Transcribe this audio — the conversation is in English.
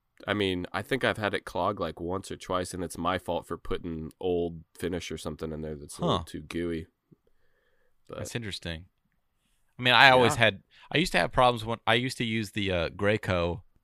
I mean, I think I've had it clogged like once or twice and it's my fault for putting old finish or something in there that's a huh. little too gooey. But. That's interesting. I mean, I yeah. always had I used to have problems when I used to use the uh Greco,